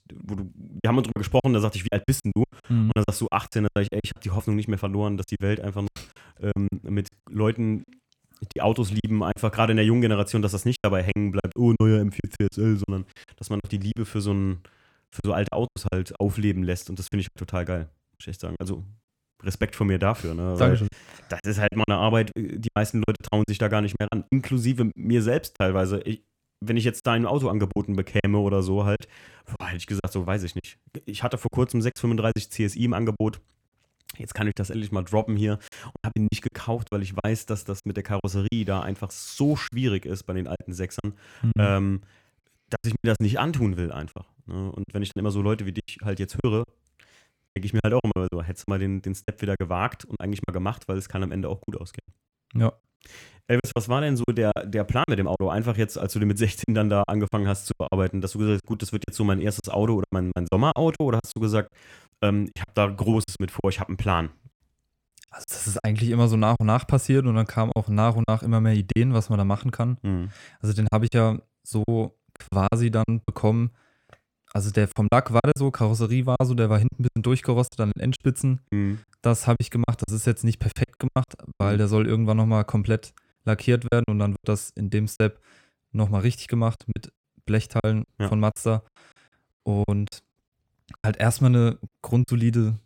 wo du, wir haben uns drüber gesprochen da sagte ich wie alt bist denn du mhm. und dann sagst du 18 da sage ich ey ich habe die Hoffnung nicht mehr verloren dass die Welt einfach noch ähm, mit Leuten die Autos lieben einfach gerade in der jungen Generation dass das nicht dabei hängen bleibt oh neuer M4 CSL sondern dass man noch die Liebe für so, einen, für so alte Autos halt aufleben lässt und das finde ich halt total geil muss ich echt sagen also Respekt von mir dafür ne Weil, Danke das ist halt mal eine Arbeit die meisten Leute trauen sich da gar nicht mehr ran inklusive mir selbst teilweise ich wenn ich jetzt dein Auto angeboten bekäme oder so halt, boah, hätte ich gesagt, so weiß ich nicht. Ich hatte vor kurzem 635 CSI im Angebot, jetzt kann ich das endlich mal droppen hier und habe ihn nicht gekauft, weil ich weiß, dass das mit der Karosserie da einfach so schwierig ist bei den alten Sechsern, mhm. ähm, dass ich mir das nicht antun will einfach. Und wenn ich dann immer so Leute wie dich halt jetzt höre, denke ich mir halt auch immer so, hättest du mal den, den Step wieder gewagt und eigentlich mal gemacht, weil es kann am Ende auch gut ausgehen. Ja. Elvis, was war denn so der, der Plan mit dem Auto? Einfach jetzt, als du den mit 16 dann da angefangen hast zu bearbeiten, dass du gesagt hast, gut, das wird jetzt so mein erstes Auto oder mein, mein Sommerauto? Oder hast du gesagt, ähm, ich habe da Großes mit vor, ich habe einen Plan? Also das ist eigentlich immer so nach und nach passiert. Und dann kamen auch nach und nach immer mehr Ideen, was man da machen kann. Mhm. Also den habe ich ja so quasi dann bekommen. Also der vom Lack war der so, Karosserie war so, der war hinten ein bisschen durchgerostet an den Endspitzen. Mhm. Das habe ich gemacht. Das ist jetzt nicht perfekt gemacht, weil der soll irgendwann nochmal komplett lackiert werden und dann wird das in dem Step nochmal richtig gemacht mit Blechteilen ja. von Mazda und halt erstmal eine grundsolide